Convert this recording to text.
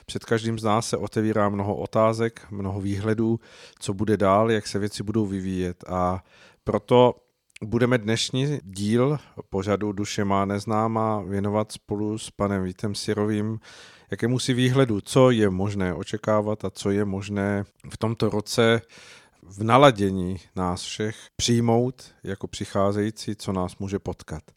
před každým z nás se otevírá mnoho otázek, mnoho výhledů, co bude dál, jak se věci budou vyvíjet a proto budeme dnešní díl pořadu Duše má neznámá věnovat spolu s panem Vítem Sirovým, jakému si výhledu, co je možné očekávat a co je možné v tomto roce v naladění nás všech přijmout, jako přicházející, co nás může potkat.